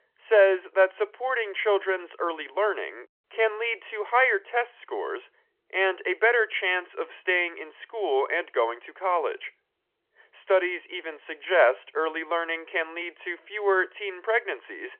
says that supporting children's early learning, can lead to higher test scores and a better chance of staying in school and going to college. Studies even suggest early learning can lead to fewer teen pregnancies,